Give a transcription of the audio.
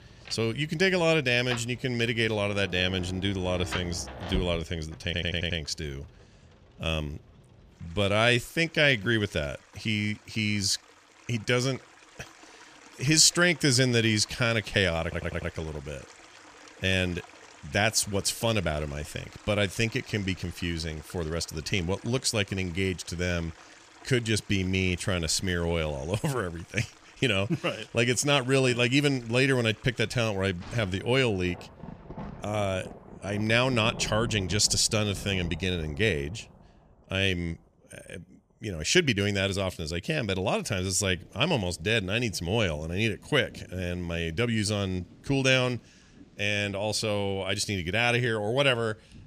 so you can take a lot of damage and you can mitigate a lot of that damage and do a lot of things do a lot of things that tanks do. Um, but I think I agree with that he he's he doesn't his strength is in that he's kind of chaotic a little bit and that's what's fun about him, I think but I think it can be confusing for the rest of the team. What looks like an engage to them could just be me trying to smear oil all over everything. you know right. like it's not really like even later when i pick that talent where i have the oil leak uh i'm now not charging just to stun a thing and begin and engage i'm you know i should be doing that as often as i can but a lot of times it's like i'm almost dead and i need some oil and i need it quick and my w's on cooldown and also i just need to get out of here or whatever